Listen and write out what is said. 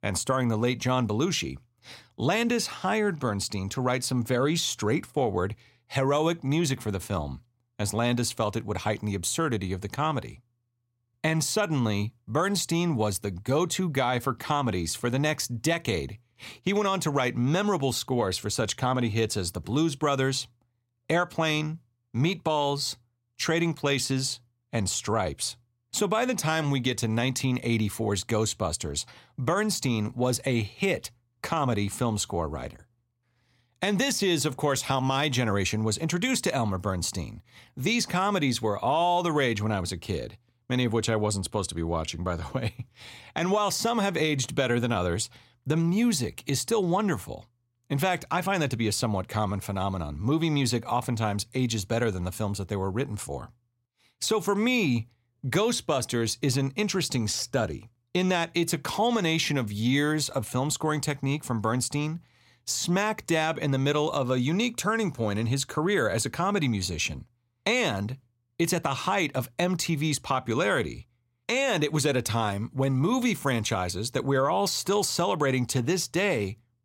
and starring the late John Belushi, Landis hired Bernstein to write some very straightforward, heroic music for the film, as Landis felt it would heighten the absurdity of the comedy. And suddenly, Bernstein was the go to guy for comedies for the next decade. He went on to write memorable scores for such comedy hits as The Blues Brothers, Airplane, Meatballs, Trading Places, and Stripes. So, by the time we get to 1984's Ghostbusters, Bernstein was a hit comedy film score writer. And this is, of course, how my generation was introduced to Elmer Bernstein. These comedies were all the rage when I was a kid, many of which I wasn't supposed to be watching, by the way. And while some have aged better than others, the music is still wonderful. In fact, I find that to be a somewhat common phenomenon. Movie music oftentimes ages better than the films that they were written for. So for me, Ghostbusters is an interesting study in that it's a culmination of years of film scoring technique from Bernstein, smack dab in the middle of a unique turning point in his career as a comedy musician. And it's at the height of MTV's popularity. And it was at a time when movie franchises that we are all still celebrating to this day